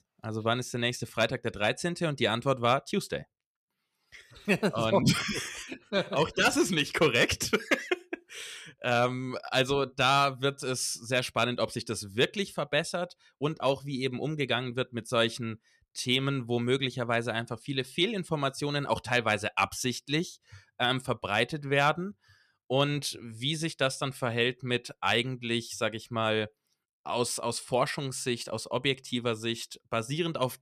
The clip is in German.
Also, wann ist der nächste Freitag der 13. Und die Antwort war Tuesday. und auch das ist nicht korrekt. Also, da wird es sehr spannend, ob sich das wirklich verbessert und auch wie eben umgegangen wird mit solchen Themen, wo möglicherweise einfach viele Fehlinformationen auch teilweise absichtlich ähm, verbreitet werden und wie sich das dann verhält mit eigentlich, sag ich mal, aus, aus Forschungssicht, aus objektiver Sicht, basierend auf